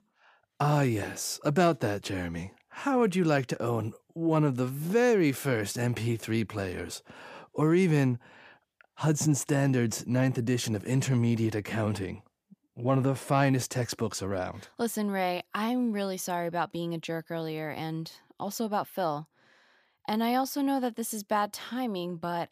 Ah, yes, about that, Jeremy. How would you like to own one of the very first MP3 players or even Hudson Standard's ninth edition of Intermediate Accounting? One of the finest textbooks around. Listen, Ray, I'm really sorry about being a jerk earlier and also about Phil. And I also know that this is bad timing, but